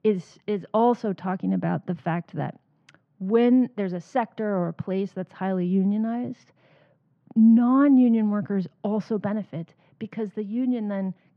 is is also talking about the fact that when there's a sector or a place that's highly unionized non-union workers also benefit because the union then